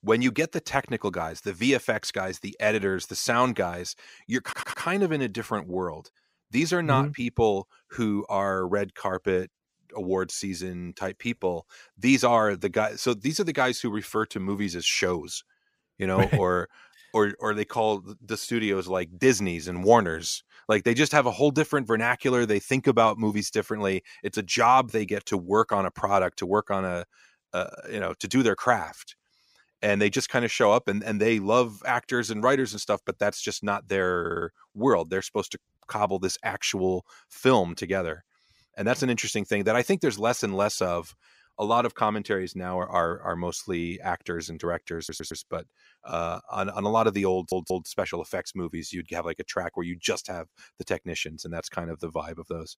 when you get the technical guys, the VFX guys, the editors, the sound guys, you're kind of in a different world. These are not mm-hmm. people who are red carpet, award season type people. These are the guys. So these are the guys who refer to movies as shows, you know, right. or or or they call the studios like Disney's and Warners. Like they just have a whole different vernacular. They think about movies differently. It's a job they get to work on a product, to work on a, uh, you know, to do their craft, and they just kind of show up and and they love actors and writers and stuff. But that's just not their world. They're supposed to cobble this actual film together, and that's an interesting thing that I think there's less and less of. A lot of commentaries now are are, are mostly actors and directors, but. Uh, on, on a lot of the old special effects movies, you'd have like a track where you just have the technicians, and that's kind of the vibe of those.